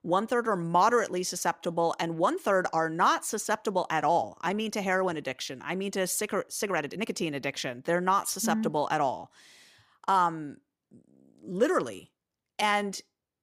One third are moderately susceptible, and one third are not susceptible at all. I mean, to heroin addiction. I mean, to cig- cigarette, ad- nicotine addiction. They're not susceptible mm. at all. Um. Literally, and